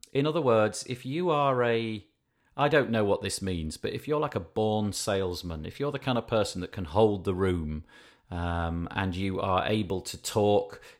in other words, if you are a i don't know what this means but if you're like a born salesman if you're the kind of person that can hold the room um, and you are able to talk